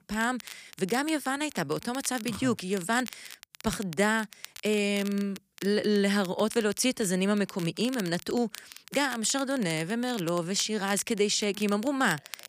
פעם... וגם יוון הייתה באותו מצב okay. בדיוק, יוון פחדה euh, להראות ולהוציא את הזנים המקומיים, הם נטעו גם שרדונה ומרלו ושירז כדי שקים, אמרו מה,